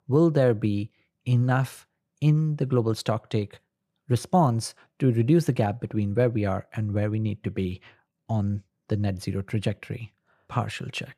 will there be enough? In the global stock take response to reduce the gap between where we are and where we need to be on the net zero trajectory. Partial